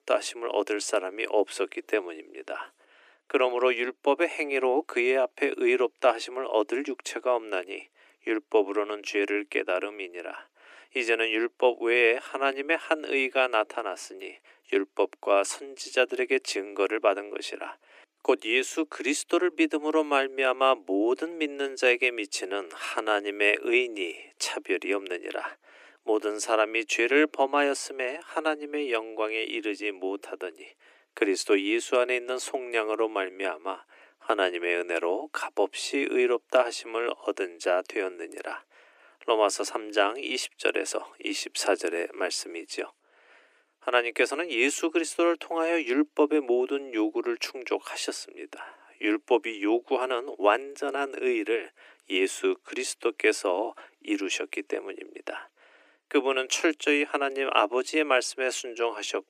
하심을 얻을 사람이 없었기 때문입니다. 그러므로 율법의 행위로 그의 앞에 의롭다 하심을 얻을 육체가 없나니 율법으로는 죄를 깨달음이니라. 이제는 율법 외에 하나님의 한의가 나타났으니 율법과 선지자들에게 증거를 받은 것이라 곧 예수 그리스도를 믿음으로 말미암아 모든 믿는 자에게 미치는 하나님의 의인이 차별이 없느니라 모든 사람이 죄를 범하였으매 하나님의 영광에 이르지 못하더니 그리스도 예수 안에 있는 속량으로 말미암아 하나님의 은혜로 값없이 의롭다 하심을 얻은 자 되었느니라 로마서 3장 20절에서 24절의 말씀이지요. 하나님께서는 예수 그리스도를 통하여 율법의 모든 요구를 충족하셨습니다. 율법이 요구하는 완전한 의를 예수 그리스도께서 이루셨기 때문입니다. 그분은 철저히 하나님 아버지의 말씀에